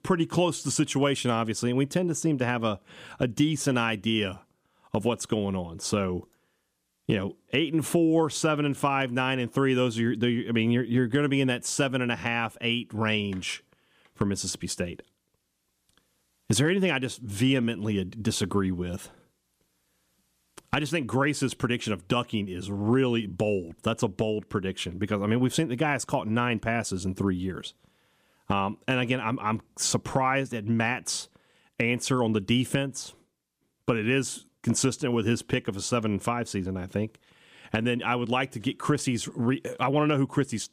pretty close to the situation, obviously, and we tend to seem to have a, a decent idea of what's going on. So, you know, eight and four, seven and five, nine and three, those are, your, your, I mean, you're, you're going to be in that seven and a half, eight range for Mississippi State. Is there anything I just vehemently disagree with? I just think Grace's prediction of ducking is really bold. That's a bold prediction because I mean we've seen the guy has caught nine passes in three years. Um, and again, I'm, I'm surprised at Matt's answer on the defense, but it is consistent with his pick of a seven and five season, I think. And then I would like to get Chrissy's. Re- I want to know who Chrissy's